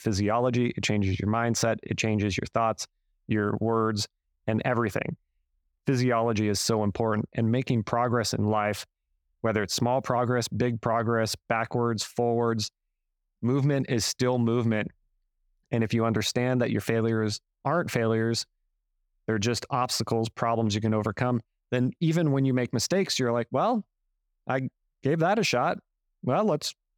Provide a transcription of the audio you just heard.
physiology, it changes your mindset, it changes your thoughts, your words, and everything physiology is so important and making progress in life whether it's small progress big progress backwards forwards movement is still movement and if you understand that your failures aren't failures they're just obstacles problems you can overcome then even when you make mistakes you're like well i gave that a shot well let's